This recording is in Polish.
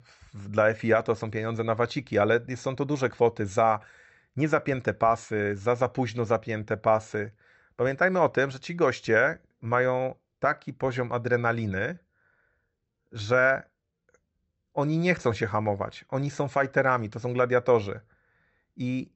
dla FIA to są pieniądze na waciki, ale są to duże kwoty za niezapięte pasy, za za późno zapięte pasy. Pamiętajmy o tym, że ci goście mają taki poziom adrenaliny, że oni nie chcą się hamować. Oni są fajterami, to są gladiatorzy. I